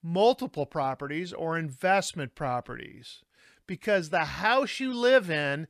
multiple properties or investment properties because the house you live in